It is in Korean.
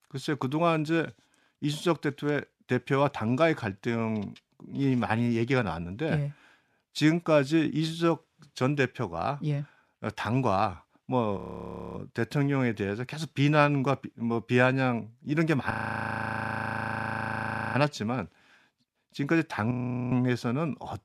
글쎄, 그동안 이제 이수표의 대표와 당과의 갈등이 많이 얘기가 나왔는데 예. 지금까지 이수적전 대표가 예. 당과 뭐 대통령에 대해서 계속 비난과 비, 뭐 비아냥 이런 게 많았지만 지금까지 당에서는